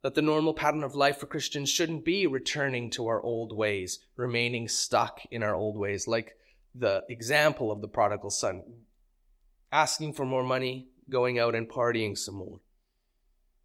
That the normal pattern of life for Christians shouldn't be returning to our old ways, remaining stuck in our old ways, like the example of the prodigal son, asking for more money, going out and partying some more.